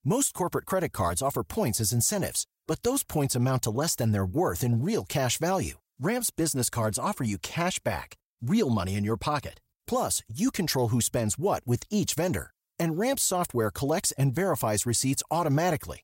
Most corporate credit cards offer points as incentives, but those points amount to less than they're worth in real cash value. RAMP's business cards offer you cash back, real money in your pocket. Plus, you control who spends what with each vendor. And RAMP software collects and verifies receipts automatically,